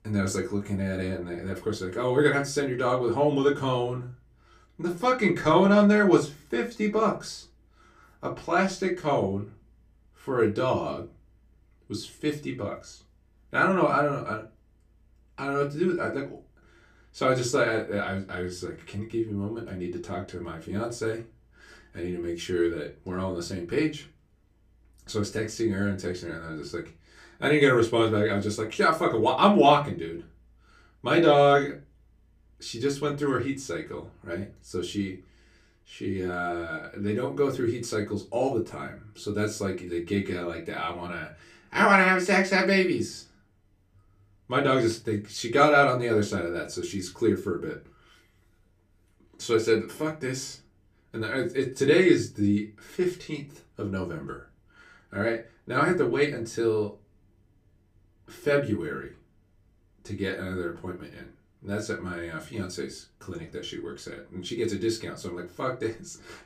uh, and I was like looking at it and, I, and of course like, Oh, we're going to have to send your dog with home with a cone. And the fucking cone on there was 50 bucks. A plastic cone for a dog was 50 bucks. Now I don't know, I don't know. I, I don't know what to do with that. Like, so I just like I I was like, can it give you give me a moment? I need to talk to my fiance. I need to make sure that we're all on the same page. So I was texting her and texting her, and I was just like, I didn't get a response back. I was just like, yeah, fuck it. Well, I'm walking, dude. My dog, she just went through her heat cycle, right? So she, she, uh, they don't go through heat cycles all the time. So that's like the giga like that. I wanna, I wanna have sex, have babies my dog just they, she got out on the other side of that so she's clear for a bit so i said fuck this and the, it, today is the 15th of november all right now i have to wait until february to get another appointment in and that's at my uh, fiance's clinic that she works at and she gets a discount so i'm like fuck this